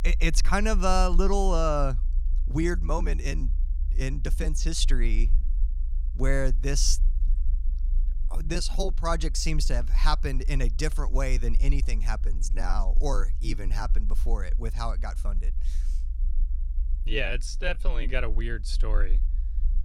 it's kind of a little uh, weird moment in in defense history, where this this whole project seems to have happened in a different way than anything happens now, or even happened before it with how it got funded. Yeah, it's definitely got a weird story,